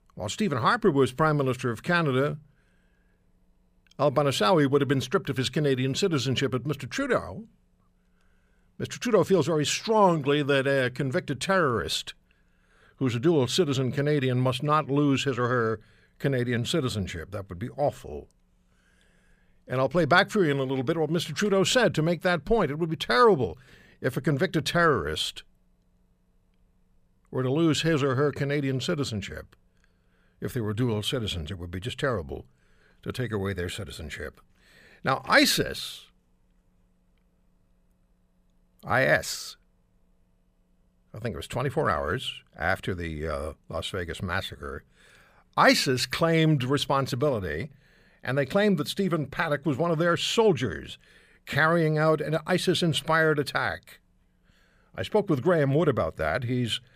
while Stephen Harper was Prime Minister of Canada, Al Banasawi would have been stripped of his Canadian citizenship, but Mr. Trudeau. Mr. Trudeau feels very strongly that a convicted terrorist who's a dual citizen Canadian must not lose his or her Canadian citizenship. That would be awful. And I'll play back for you in a little bit what Mr. Trudeau said to make that point. It would be terrible if a convicted terrorist were to lose his or her Canadian citizenship if they were dual citizens. It would be just terrible to take away their citizenship. Now, ISIS. I think it was 24 hours after the uh, Las Vegas massacre. ISIS claimed responsibility, and they claimed that Stephen Paddock was one of their soldiers carrying out an ISIS inspired attack. I spoke with Graham Wood about that. He's